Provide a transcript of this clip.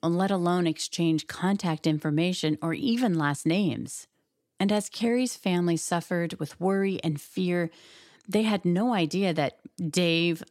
let alone exchange contact information or even last names. And as Carrie's family suffered with worry and fear, they had no idea that Dave,